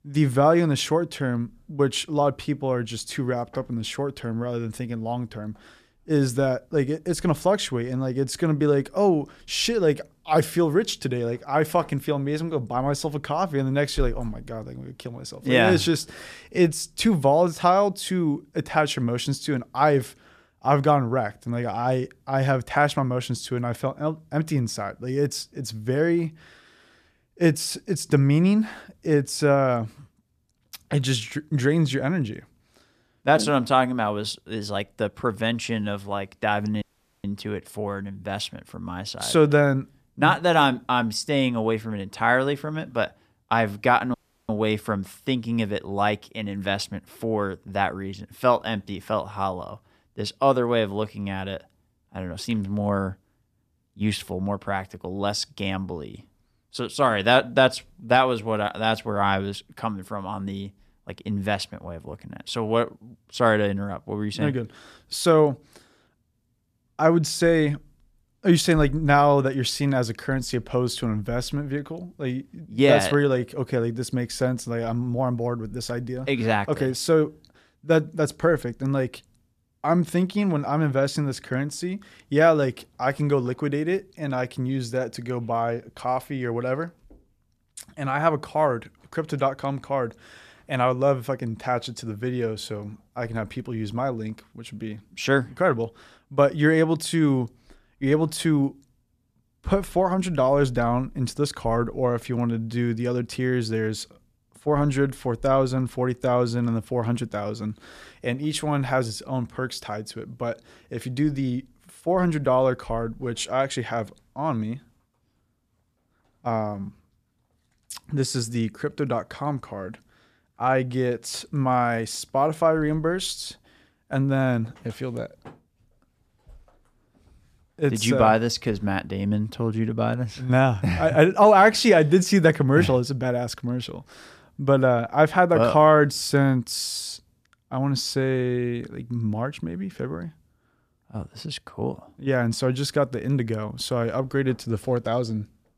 The value in the short term, which a lot of people are just too wrapped up in the short term rather than thinking long term. Is that like it's gonna fluctuate and like it's gonna be like, oh shit, like I feel rich today. Like I fucking feel amazing. I'm gonna buy myself a coffee and the next you like, oh my God, like I'm gonna kill myself. Like, yeah, it's just, it's too volatile to attach emotions to. And I've, I've gone wrecked and like I, I have attached my emotions to it and I felt empty inside. Like it's, it's very, it's, it's demeaning. It's, uh, it just dra- drains your energy. That's what I'm talking about. Was is like the prevention of like diving into it for an investment from my side. So then, not that I'm I'm staying away from it entirely from it, but I've gotten away from thinking of it like an investment for that reason. Felt empty, felt hollow. This other way of looking at it, I don't know, seems more useful, more practical, less gambly. So sorry that that's that was what that's where I was coming from on the like investment way of looking at so what sorry to interrupt what were you saying Very good. so i would say are you saying like now that you're seen as a currency opposed to an investment vehicle like yeah. that's where you're like okay like this makes sense like i'm more on board with this idea exactly okay so that that's perfect and like i'm thinking when i'm investing in this currency yeah like i can go liquidate it and i can use that to go buy a coffee or whatever and i have a card a cryptocom card and i would love if i can attach it to the video so i can have people use my link which would be sure incredible but you're able to you're able to put $400 down into this card or if you want to do the other tiers there's 400 4000 40000 and the 400000 and each one has its own perks tied to it but if you do the $400 card which i actually have on me um, this is the cryptocom card I get my Spotify reimbursed and then I feel that. It's did you a, buy this because Matt Damon told you to buy this? No. I, I, oh, actually, I did see that commercial. It's a badass commercial. But uh, I've had that oh. card since, I want to say like March, maybe February. Oh, this is cool. Yeah. And so I just got the Indigo. So I upgraded to the 4,000